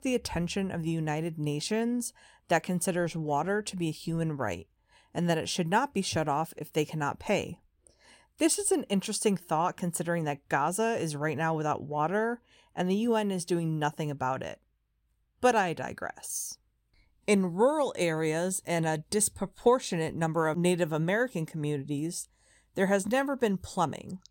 the attention of the United Nations that considers water to be a human right and that it should not be shut off if they cannot pay. This is an interesting thought considering that Gaza is right now without water and the UN is doing nothing about it. But I digress. In rural areas and a disproportionate number of Native American communities, there has never been plumbing.